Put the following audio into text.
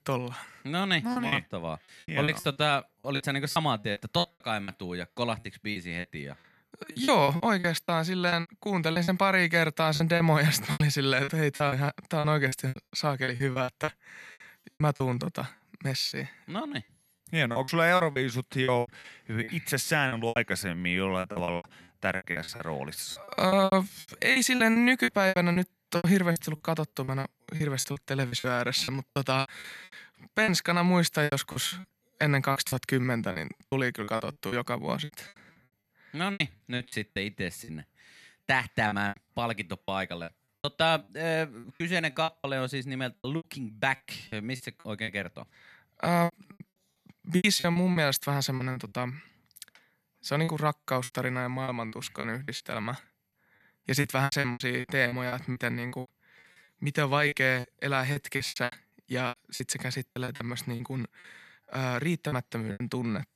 ollaan. No tota, niin, mahtavaa. Oliko samaa tietä, että totta kai mä tuu ja kolahtiks biisi heti ja... Joo, oikeastaan silleen kuuntelin sen pari kertaa sen demo ja sitten olin silleen, että hei, tää on, ihan, tää on, oikeasti ihan saakeli hyvä, että mä tuun tota messiin. No niin. Hienoa. Onko sulla Euroviisut jo itse sään ollut aikaisemmin jollain tavalla tärkeässä roolissa? Öö, ei silleen nykypäivänä. Nyt on hirveästi ollut katsottu. Mä en hirveästi ollut televisio mutta tota, Penskana muistan joskus ennen 2010, niin tuli kyllä katottu joka vuosi. Että No niin, nyt sitten itse sinne tähtäämään palkintopaikalle. Tota, kyseinen kappale on siis nimeltä Looking Back. Mistä se oikein kertoo? Viisi äh, biisi on mun mielestä vähän semmoinen, tota, se on niinku rakkaustarina ja maailmantuskan yhdistelmä. Ja sitten vähän semmoisia teemoja, että miten, niinku, miten on vaikea elää hetkessä ja sitten se käsittelee tämmöistä niinku, riittämättömyyden